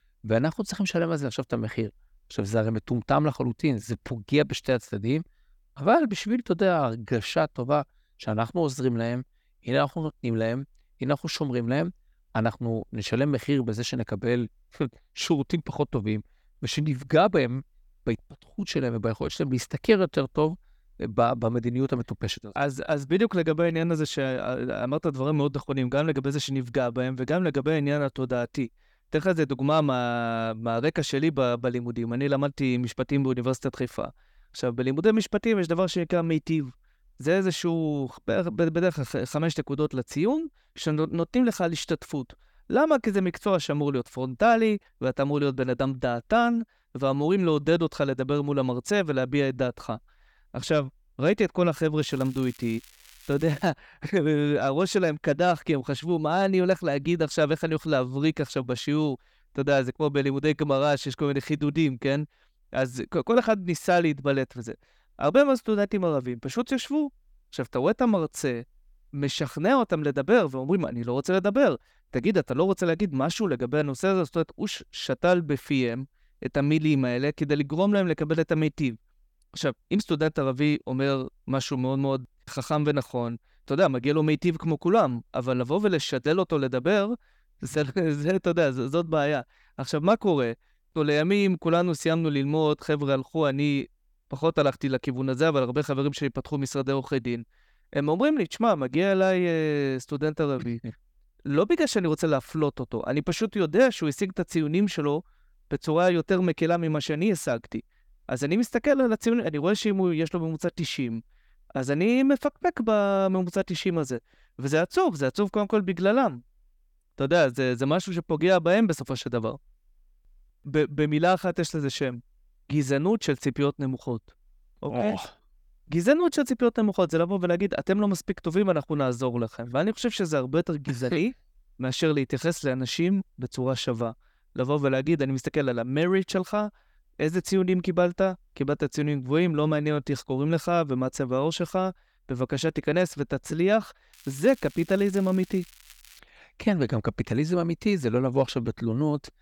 ואנחנו צריכים לשלם על זה עכשיו את המחיר. עכשיו, זה הרי מטומטם לחלוטין, זה פוגע בשתי הצדדים, אבל בשביל, אתה יודע, הרגשה הטובה שאנחנו עוזרים להם, הנה אנחנו נותנים להם, הנה אנחנו שומרים להם, אנחנו נשלם מחיר בזה שנקבל שירותים פחות טובים, ושנפגע בהם, בהתפתחות שלהם וביכולת שלהם, להשתכר יותר טוב במדיניות המטופשת הזאת. אז, אז בדיוק לגבי העניין הזה, שאמרת דברים מאוד נכונים, גם לגבי זה שנפגע בהם, וגם לגבי העניין התודעתי. אתן לך איזה דוגמה מהרקע מה שלי ב, בלימודים. אני למדתי משפטים באוניברסיטת חיפה. עכשיו, בלימודי משפטים יש דבר שנקרא מיטיב. זה איזשהו, בדרך כלל חמש נקודות לציון, שנותנים לך על השתתפות. למה? כי זה מקצוע שאמור להיות פרונטלי, ואתה אמור להיות בן אדם דעתן, ואמורים לעודד אותך לדבר מול המרצה ולהביע את דעתך. עכשיו, ראיתי את כל החבר'ה שלמדו איתי, אתה יודע, הראש שלהם קדח כי הם חשבו, מה אני הולך להגיד עכשיו, איך אני אוכל להבריק עכשיו בשיעור? אתה יודע, זה כמו בלימודי גמרא שיש כל מיני חידודים, כן? אז כל אחד ניסה להתבלט בזה. הרבה מהסטודנטים ערבים פשוט ישבו. עכשיו, אתה רואה את המרצה משכנע אותם לדבר, ואומרים, אני לא רוצה לדבר. תגיד, אתה לא רוצה להגיד משהו לגבי הנושא הזה? זאת אומרת, הוא שתל בפיהם את המילים האלה כדי לגרום להם לקבל את המיטיב. עכשיו, אם סטודנט ערבי אומר משהו מאוד מאוד... חכם ונכון, אתה יודע, מגיע לו מיטיב כמו כולם, אבל לבוא ולשדל אותו לדבר, זה, זה אתה יודע, זאת, זאת בעיה. עכשיו, מה קורה? טוב, לימים כולנו סיימנו ללמוד, חבר'ה הלכו, אני פחות הלכתי לכיוון הזה, אבל הרבה חברים שפתחו משרדי עורכי דין, הם אומרים לי, תשמע, מגיע אליי אה, סטודנט ערבי. לא בגלל שאני רוצה להפלות אותו, אני פשוט יודע שהוא השיג את הציונים שלו בצורה יותר מקלה ממה שאני השגתי. אז אני מסתכל על הציונים, אני רואה שאם יש לו ממוצע 90. אז אני מפקפק בממוצע 90 הזה, וזה עצוב, זה עצוב קודם כל בגללם. אתה יודע, זה, זה משהו שפוגע בהם בסופו של דבר. ב- במילה אחת יש לזה שם, גזענות של ציפיות נמוכות, אוקיי? גזענות של ציפיות נמוכות זה לבוא ולהגיד, אתם לא מספיק טובים, אנחנו נעזור לכם. ואני חושב שזה הרבה יותר גזעני מאשר להתייחס לאנשים בצורה שווה. לבוא ולהגיד, אני מסתכל על ה-marid שלך, איזה ציונים קיבלת? קיבלת ציונים גבוהים? לא מעניין אותי איך קוראים לך ומה צבע העור שלך. בבקשה, תיכנס ותצליח. זה קפיטליזם אמיתי. כן, וגם קפיטליזם אמיתי זה לא לבוא עכשיו בתלונות